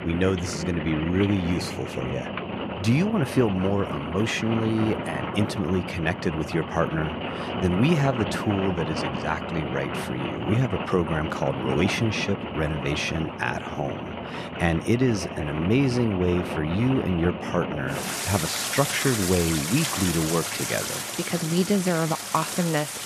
We know this is going to be really useful for you do you want to feel more emotionally and intimately connected with your partner then we have the tool that is exactly right for you we have a program called relationship renovation at home and it is an amazing way for you and your partner to have a structured way weekly to work together because we deserve awesomeness